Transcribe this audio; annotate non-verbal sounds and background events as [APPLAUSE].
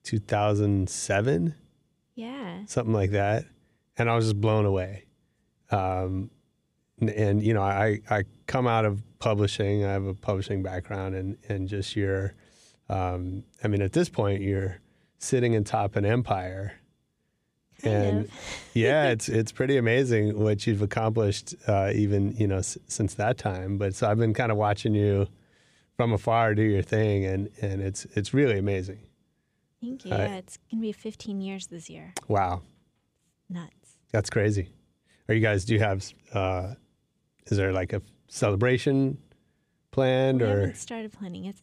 2007. Yeah. Something like that. And I was just blown away. Um, and, and, you know, I, I come out of publishing, I have a publishing background and, and just your, um, I mean, at this point you're sitting on top an empire kind and of. [LAUGHS] yeah, it's, it's pretty amazing what you've accomplished, uh, even, you know, s- since that time. But so I've been kind of watching you from afar, do your thing and, and it's, it's really amazing. Thank you. Right. Yeah, it's going to be 15 years this year. Wow. Nuts. That's crazy. Are you guys, do you have, uh, is there like a celebration planned we or? haven't started planning. It's,